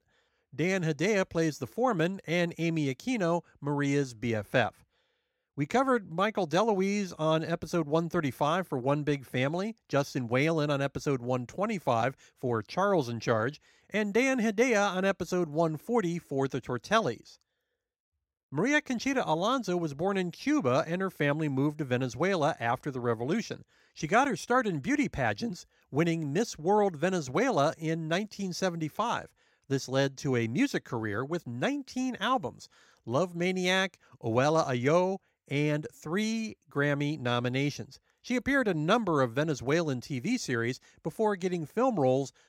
Dan Hedea plays the foreman and Amy Aquino, Maria's BFF. We covered Michael Deloise on episode 135 for One Big Family, Justin Whalen on episode 125 for Charles in Charge, and Dan Hedea on episode 140 for The Tortellis. Maria Conchita Alonso was born in Cuba and her family moved to Venezuela after the revolution. She got her start in beauty pageants, winning Miss World Venezuela in 1975. This led to a music career with 19 albums, Love Maniac, Oela Ayo, and three Grammy nominations. She appeared in a number of Venezuelan TV series before getting film roles